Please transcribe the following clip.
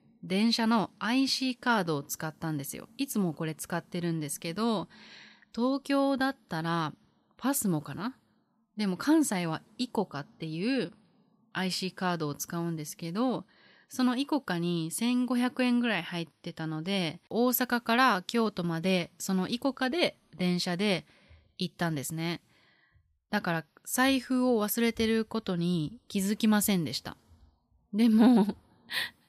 電車の IC カードを使ったんですよ。いつもこれ使ってるんですけど、東京だったらパスモかなでも関西はイコカっていう IC カードを使うんですけど、そのイコカに1500円ぐらい入ってたので、大阪から京都までそのイコカで電車で行ったんですね。だから財布を忘れてることに気づきませんでした。でも、